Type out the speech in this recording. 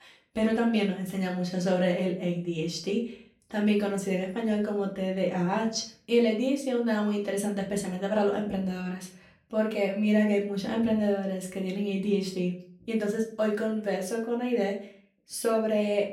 pero también nos enseña mucho sobre el ADHD, también conocido en español como TDAH. Y el ADHD es un tema muy interesante especialmente para los emprendedores. Porque mira que hay muchos emprendedores que tienen ADHD. Y entonces hoy converso con Aide sobre